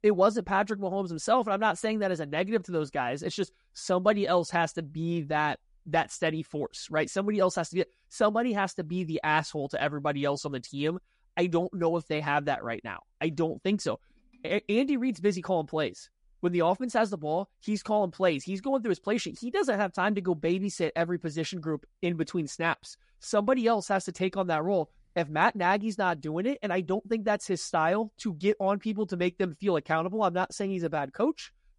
it wasn't Patrick Mahomes himself. And I'm not saying that as a negative to those guys. It's just somebody else has to be that. That steady force, right? Somebody else has to be somebody has to be the asshole to everybody else on the team. I don't know if they have that right now. I don't think so. Andy Reid's busy calling plays when the offense has the ball. He's calling plays, he's going through his play sheet. He doesn't have time to go babysit every position group in between snaps. Somebody else has to take on that role. If Matt Nagy's not doing it, and I don't think that's his style to get on people to make them feel accountable, I'm not saying he's a bad coach,